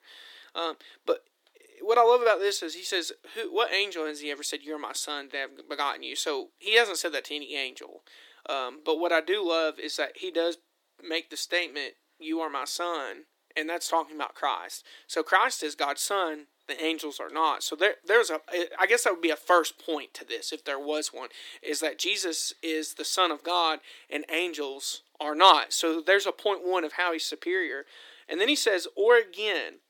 but what i love about this is he says who what angel has he ever said you're my son to have begotten you so he hasn't said that to any angel um, but what i do love is that he does make the statement you are my son and that's talking about Christ. So Christ is God's Son, the angels are not. So there, there's a, I guess that would be a first point to this if there was one, is that Jesus is the Son of God and angels are not. So there's a point one of how he's superior. And then he says, or again,